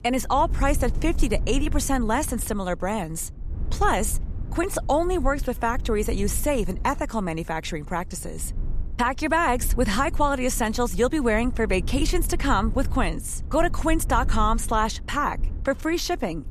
And is all priced at 50 to 80% less than similar brands. Plus, Quince only works with factories that use safe and ethical manufacturing practices pack your bags with high quality essentials you'll be wearing for vacations to come with quince go to quince.com slash pack for free shipping